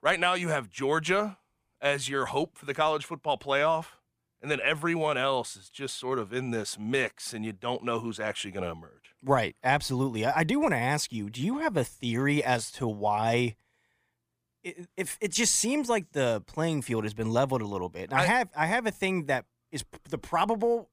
Right now, you have Georgia as your hope for the college football playoff. And then everyone else is just sort of in this mix, and you don't know who's actually going to emerge. Right. Absolutely. I, I do want to ask you: Do you have a theory as to why? It, if it just seems like the playing field has been leveled a little bit, and I, I have. I have a thing that is p- the probable